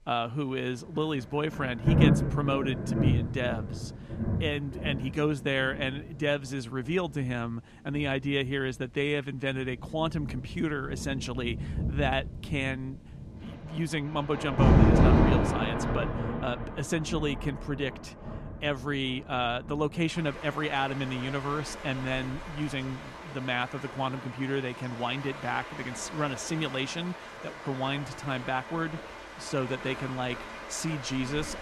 who is Lily's boyfriend. He gets promoted to be in Devs. And, and he goes there, and Devs is revealed to him. And the idea here is that they have invented a quantum computer, essentially that can, using mumbo jumbo that is not real science, but uh, essentially can predict every uh, the location of every atom in the universe. And then using the math of the quantum computer, they can wind it back. They can run a simulation that can wind time backward, so that they can like see Jesus